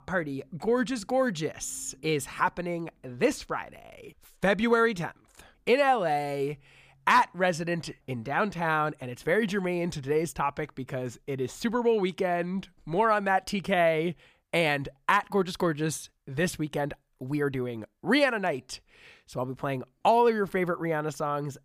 party, Gorgeous Gorgeous, is happening this Friday, February 10th, in LA at resident in downtown and it's very germane to today's topic because it is Super Bowl weekend. More on that TK. And at gorgeous gorgeous, this weekend we are doing Rihanna night. So I'll be playing all of your favorite Rihanna songs.